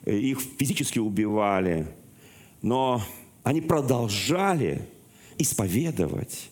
Их физически убивали, но они продолжали